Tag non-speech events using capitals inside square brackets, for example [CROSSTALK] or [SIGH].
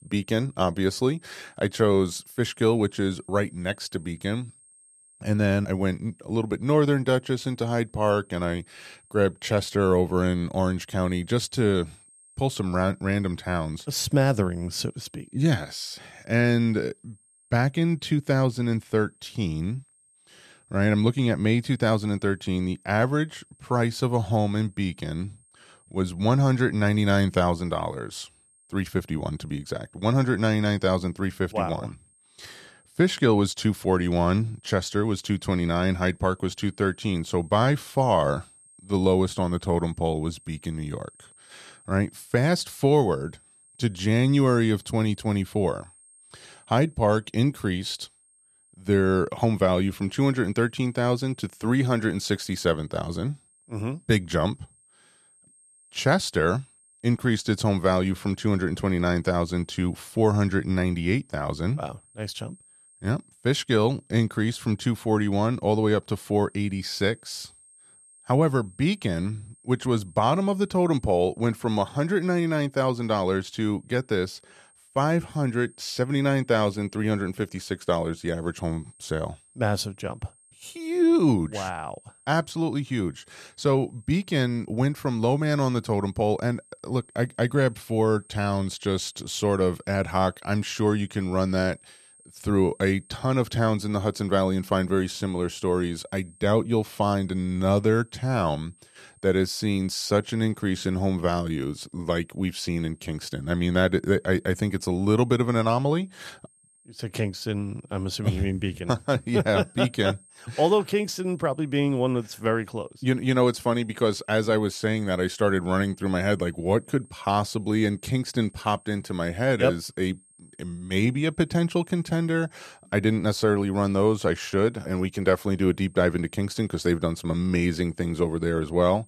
Beacon, obviously. I chose Fishkill, which is right next to Beacon. And then I went a little bit northern Dutchess into Hyde Park and I grabbed Chester over in Orange County just to pull some ra- random towns A smathering, so to speak yes and back in 2013 right i'm looking at may 2013 the average price of a home in beacon was $199000 351 to be exact 199351 dollars wow. fishkill was 241 chester was 229 hyde park was 213 so by far the lowest on the totem pole was beacon new york all right fast forward to january of 2024 hyde park increased their home value from 213000 to 367000 mm-hmm. big jump chester increased its home value from 229000 to 498000 wow nice jump yep yeah. fishkill increased from 241 all the way up to 486 However, Beacon, which was bottom of the totem pole, went from $199,000 to get this, $579,356, the average home sale. Massive jump. Huge. Wow. Absolutely huge. So, Beacon went from low man on the totem pole. And look, I, I grabbed four towns just sort of ad hoc. I'm sure you can run that through a ton of towns in the Hudson Valley and find very similar stories, I doubt you'll find another town that has seen such an increase in home values like we've seen in Kingston. I mean, that I, I think it's a little bit of an anomaly. You said Kingston. I'm assuming you mean Beacon. [LAUGHS] [LAUGHS] yeah. Beacon. [LAUGHS] Although Kingston probably being one that's very close. You, you know, it's funny because as I was saying that I started running through my head, like what could possibly, and Kingston popped into my head yep. as a, it may be a potential contender i didn't necessarily run those i should and we can definitely do a deep dive into kingston because they've done some amazing things over there as well